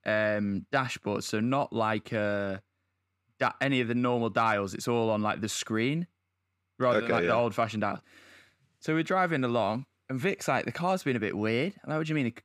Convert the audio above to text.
um, dashboards. So not like a any of the normal dials, it's all on like the screen. Rather than okay, like yeah. the old fashioned dials. So we're driving along and Vic's like, the car's been a bit weird. I'm like, what do you mean?